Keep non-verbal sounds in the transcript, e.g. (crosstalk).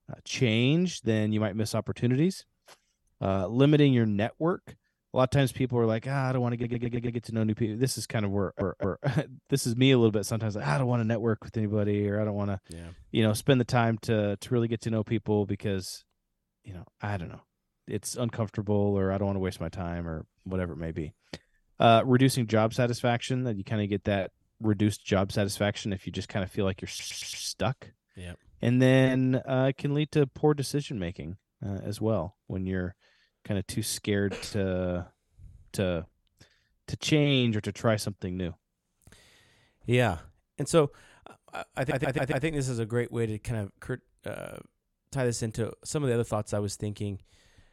change, then you might miss opportunities. Uh, Limiting your network. A lot of times, people are like, oh, "I don't want to get to know new people." This is kind of where (laughs) this is me a little bit. Sometimes like, I don't want to network with anybody, or I don't want to, yeah. you know, spend the time to to really get to know people because you know I don't know it's uncomfortable, or I don't want to waste my time, or whatever it may be. Uh, reducing job satisfaction—that you kind of get that reduced job satisfaction if you just kind of feel like you're stuck. Yeah, and then it uh, can lead to poor decision making uh, as well when you're kind of too scared to to to change or to try something new. Yeah, and so I think this is a great way to kind of cur- uh, tie this into some of the other thoughts I was thinking.